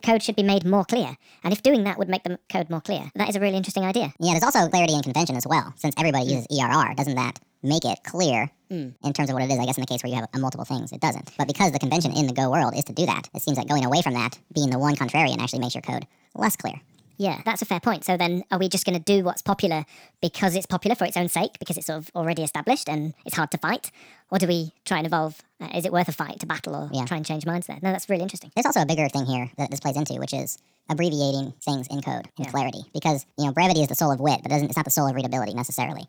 code should be made more clear. And if doing that would make the code more clear, that is a really interesting idea. Yeah, there's also clarity in convention as well. Since everybody mm-hmm. uses ERR, doesn't that make it clear? Mm. In terms of what it is, I guess in the case where you have a multiple things, it doesn't. But because the convention in the Go world is to do that, it seems that going away from that being the one contrarian actually makes your code less clear. Yeah, that's a fair point. So then are we just going to do what's popular because it's popular for its own sake, because it's sort of already established and it's hard to fight? Or do we try and evolve? Uh, is it worth a fight to battle or yeah. try and change minds there? No, that's really interesting. There's also a bigger thing here that this plays into, which is abbreviating things in code and yeah. clarity. Because, you know, brevity is the soul of wit, but it doesn't it's not the soul of readability necessarily.